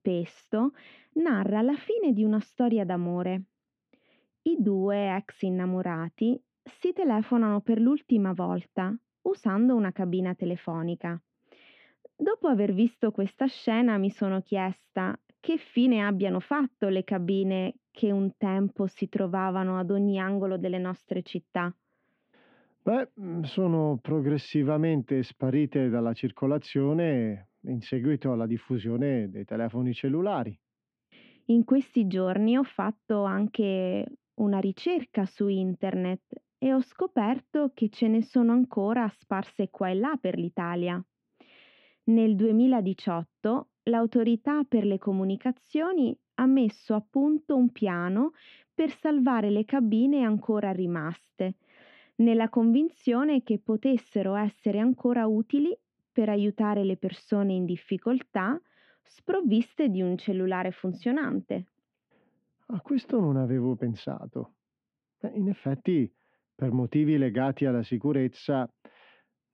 Pesto narra la fine di una storia d'amore. I due ex innamorati si telefonano per l'ultima volta usando una cabina telefonica. Dopo aver visto questa scena mi sono chiesta... Che fine abbiano fatto le cabine che un tempo si trovavano ad ogni angolo delle nostre città? Beh, sono progressivamente sparite dalla circolazione in seguito alla diffusione dei telefoni cellulari. In questi giorni ho fatto anche una ricerca su internet e ho scoperto che ce ne sono ancora sparse qua e là per l'Italia. Nel 2018... L'autorità per le comunicazioni ha messo a punto un piano per salvare le cabine ancora rimaste, nella convinzione che potessero essere ancora utili per aiutare le persone in difficoltà sprovviste di un cellulare funzionante. A questo non avevo pensato. Beh, in effetti, per motivi legati alla sicurezza,